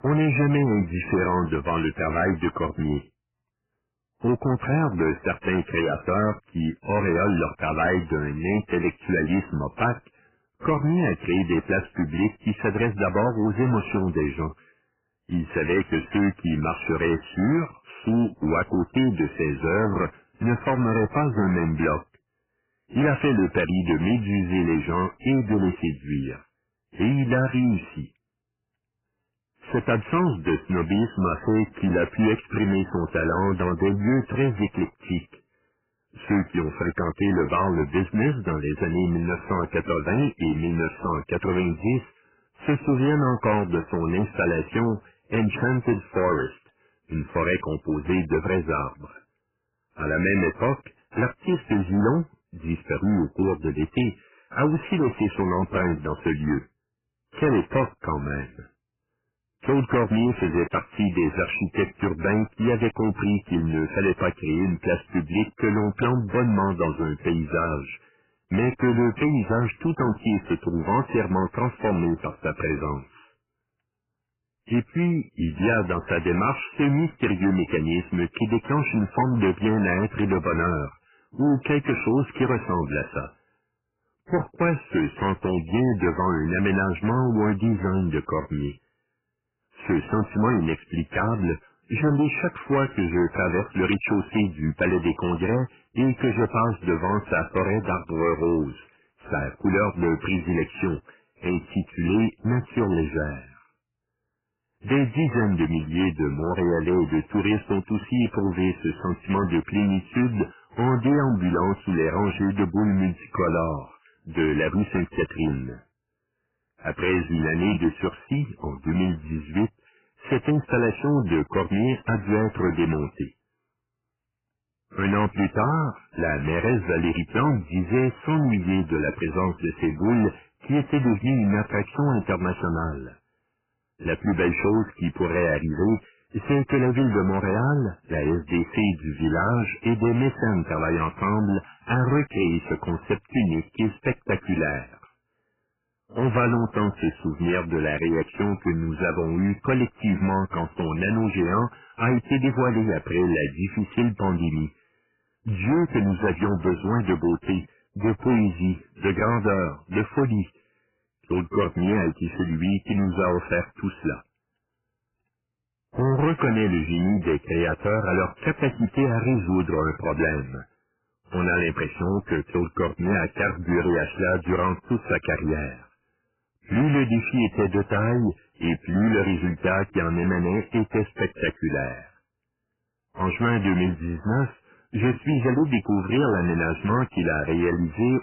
On n'est jamais indifférent devant le travail de Cormier. Au contraire de certains créateurs qui auréolent leur travail d'un intellectualisme opaque, Cormier a créé des places publiques qui s'adressent d'abord aux émotions des gens, Il savait que ceux qui marcheraient sur, sous ou à côté de ses œuvres ne formeraient pas un même bloc. Il a fait le pari de méduser les gens et de les séduire. Et il a réussi. Cette absence de snobisme a fait qu'il a pu exprimer son talent dans des lieux très éclectiques. Ceux qui ont fréquenté le bar Le Business dans les années 1980 et 1990 se souviennent encore de son installation.  « Enchanted Forest, une forêt composée de vrais arbres. À la même époque, l'artiste Zilon, disparu au cours de l'été, a aussi laissé son empreinte dans ce lieu. Quelle époque quand même. Claude Cormier faisait partie des architectes urbains qui avaient compris qu'il ne fallait pas créer une place publique que l'on plante bonnement dans un paysage, mais que le paysage tout entier se trouve entièrement transformé par sa présence. Et puis il y a dans sa démarche ce mystérieux mécanisme qui déclenche une forme de bien être et de bonheur, ou quelque chose qui ressemble à ça. Pourquoi se sent on bien devant un aménagement ou un design de cormier? Ce sentiment inexplicable, je l'ai chaque fois que je traverse le rez-de-chaussée du Palais des Congrès et que je passe devant sa forêt d'arbres roses, sa couleur de prédilection, intitulée nature légère. Des dizaines de milliers de Montréalais et de touristes ont aussi éprouvé ce sentiment de plénitude en déambulant sous les rangées de boules multicolores de la rue Sainte-Catherine. Après une année de sursis en 2018, cette installation de Cormier a dû être démontée. Un an plus tard, la mairesse Valérie Plante disait s'ennuyer de la présence de ces boules qui étaient devenues une attraction internationale. La plus belle chose qui pourrait arriver, c'est que la ville de Montréal, la SDC du village et des mécènes travaillent ensemble à recréer ce concept unique et spectaculaire. On va longtemps se souvenir de la réaction que nous avons eue collectivement quand son anneau géant a été dévoilé après la difficile pandémie. Dieu que nous avions besoin de beauté, de poésie, de grandeur, de folie, Claude Cormier a été celui qui nous a offert tout cela. On reconnaît le génie des créateurs à leur capacité à résoudre un problème. On a l'impression que Claude Cormier a carburé à cela durant toute sa carrière. Plus le défi était de taille, et plus le résultat qui en émanait était spectaculaire. En juin 2019, je suis allé découvrir l'aménagement qu'il a réalisé